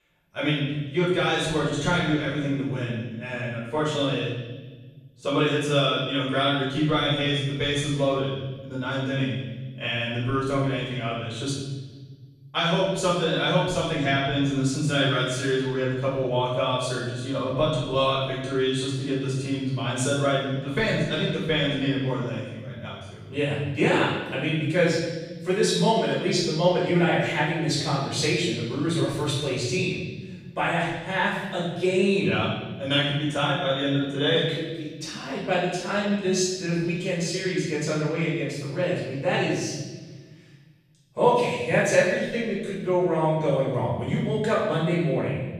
I mean, you have guys who are just trying to do everything to win. And unfortunately, somebody hits a, you know, grounder to Key brian Hayes. The base is loaded in the ninth inning, and the Brewers don't get anything out of it. It's just, I hope something. I hope something happens in the Cincinnati Reds Series where we have a couple walk offs or just you know a bunch of blowout victories just to get this team's mindset right. And the fans. I think the fans need it more than anything right now too. Yeah, yeah. I mean, because for this moment, at least in the moment you and I are having this conversation, the Brewers are a first place team by a half a game. Yeah, and that could be tied by the end of today. It Could be tied by the time this, this weekend series gets underway against the Reds. I mean, that is okay that's everything that could go wrong going wrong when you woke up monday morning